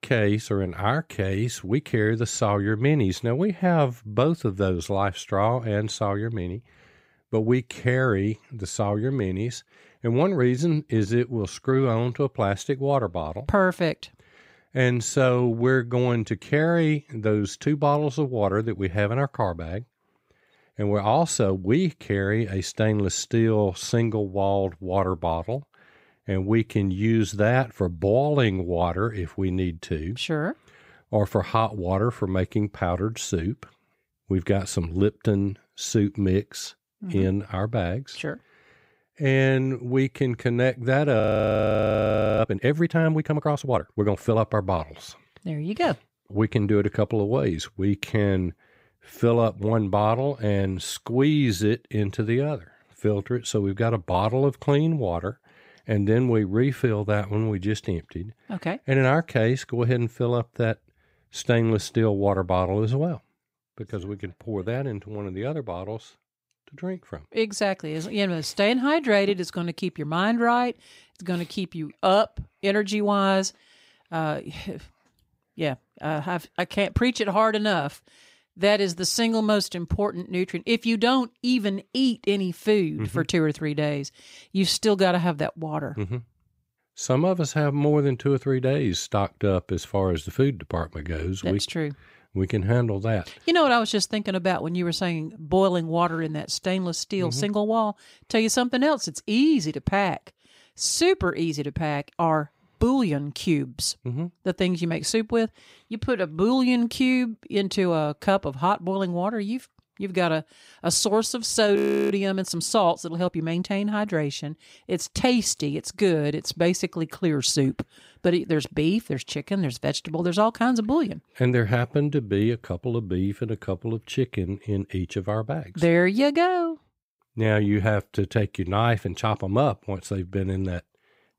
case or in our case, we carry the Sawyer Minis. Now we have both of those Life straw and Sawyer Mini, but we carry the Sawyer Minis. And one reason is it will screw onto a plastic water bottle. Perfect. And so we're going to carry those two bottles of water that we have in our car bag and we also we carry a stainless steel single walled water bottle and we can use that for boiling water if we need to sure or for hot water for making powdered soup we've got some lipton soup mix mm-hmm. in our bags sure and we can connect that up and every time we come across water we're going to fill up our bottles there you go we can do it a couple of ways we can Fill up one bottle and squeeze it into the other, filter it so we've got a bottle of clean water, and then we refill that one we just emptied. Okay, and in our case, go ahead and fill up that stainless steel water bottle as well because we can pour that into one of the other bottles to drink from. Exactly, as, you know, staying hydrated is going to keep your mind right, it's going to keep you up energy wise. Uh, yeah, I, have, I can't preach it hard enough that is the single most important nutrient. If you don't even eat any food mm-hmm. for 2 or 3 days, you still got to have that water. Mm-hmm. Some of us have more than 2 or 3 days stocked up as far as the food department goes. That's we, true. We can handle that. You know what I was just thinking about when you were saying boiling water in that stainless steel mm-hmm. single wall? Tell you something else, it's easy to pack. Super easy to pack are Bouillon cubes—the mm-hmm. things you make soup with—you put a bouillon cube into a cup of hot boiling water. You've you've got a, a source of sodium and some salts that'll help you maintain hydration. It's tasty. It's good. It's basically clear soup, but it, there's beef, there's chicken, there's vegetable, there's all kinds of bouillon. And there happened to be a couple of beef and a couple of chicken in each of our bags. There you go. Now you have to take your knife and chop them up once they've been in that.